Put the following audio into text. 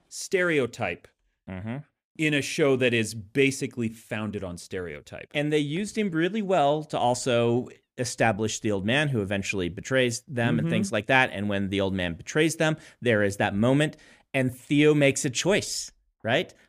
stereotype mm-hmm. in a show that is basically founded on stereotype, and they used him really well to also. Establish the old man who eventually betrays them mm-hmm. and things like that. And when the old man betrays them, there is that moment, and Theo makes a choice, right?